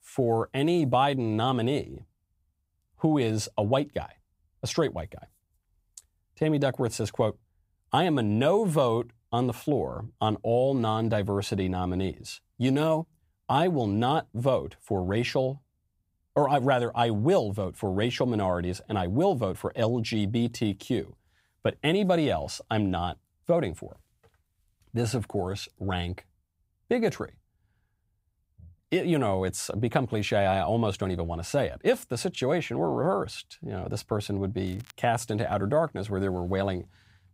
for any Biden nominee who is a white guy, a straight white guy. Tammy Duckworth says, quote, I am a no vote on the floor on all non diversity nominees. You know, I will not vote for racial or I, rather i will vote for racial minorities and i will vote for lgbtq but anybody else i'm not voting for this of course rank bigotry it, you know it's become cliche i almost don't even want to say it if the situation were reversed you know this person would be cast into outer darkness where there were wailing